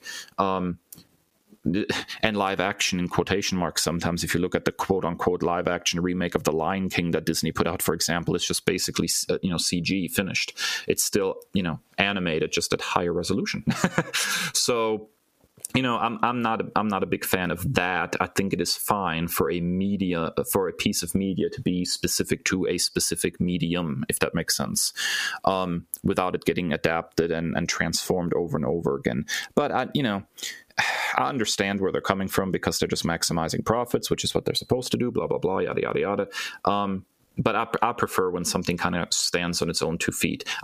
Um, and live action in quotation marks. Sometimes if you look at the quote unquote live action remake of the Lion King that Disney put out, for example, it's just basically, you know, CG finished. It's still, you know, animated just at higher resolution. so, you know, I'm, I'm not, I'm not a big fan of that. I think it is fine for a media, for a piece of media to be specific to a specific medium, if that makes sense, Um, without it getting adapted and, and transformed over and over again. But I, you know, I understand where they're coming from because they're just maximizing profits, which is what they're supposed to do, blah, blah, blah, yada, yada, yada. Um, but I, I prefer when something kind of stands on its own two feet.